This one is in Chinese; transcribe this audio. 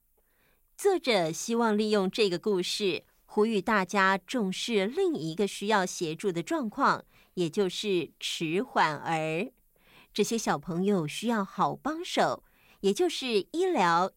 。作者希望利用这个故事呼吁大家重视另一个需要协助的状况。也就是迟缓儿，这些小朋友需要好帮手，也就是医疗